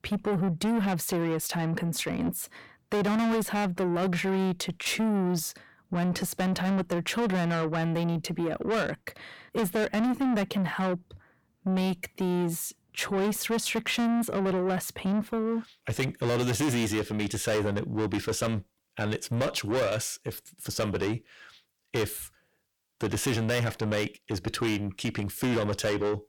people who do have serious time constraints they don't always have the luxury to choose when to spend time with their children or when they need to be at work is there anything that can help make these choice restrictions a little less painful i think a lot of this is easier for me to say than it will be for some and it's much worse if for somebody if the decision they have to make is between keeping food on the table